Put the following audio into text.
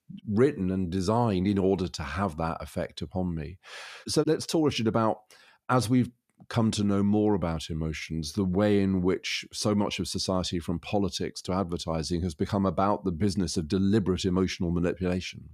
written and designed in order to have that effect upon me. So, let's talk a bit about as we've come to know more about emotions, the way in which so much of society, from politics to advertising, has become about the business of deliberate emotional manipulation.